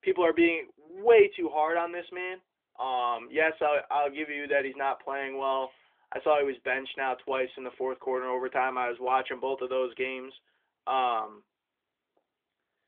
people are being way too hard on this man um yes i'll, I'll give you that he's not playing well i saw he was benched now twice in the fourth quarter overtime i was watching both of those games um